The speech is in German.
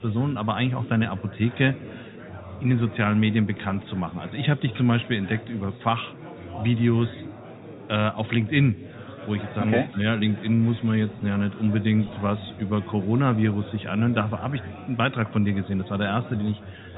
Person, aber eigentlich auch deine Apotheke in den sozialen Medien bekannt zu machen. Also ich habe dich zum Beispiel entdeckt über Fachvideos äh, auf LinkedIn, wo ich jetzt sage, okay. Naja, LinkedIn muss man jetzt ja nicht unbedingt was über Coronavirus sich anhören. Da habe ich einen Beitrag von dir gesehen. Das war der erste, den ich